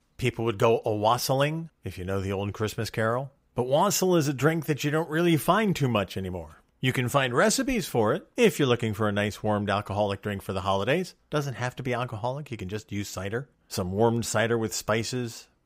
People would go a wassailing if you know the old Christmas carol. But wassail is a drink that you don't really find too much anymore. You can find recipes for it if you're looking for a nice, warmed alcoholic drink for the holidays. Doesn't have to be alcoholic. You can just use cider. Some warmed cider with spices.